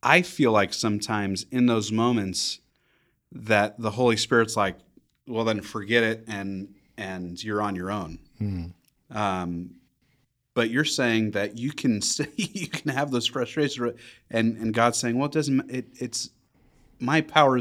i feel like sometimes in those moments that the holy spirit's like well then forget it and and you're on your own mm-hmm. um, but you're saying that you can still, you can have those frustrations, and and God's saying, "Well, it doesn't. It, it's my power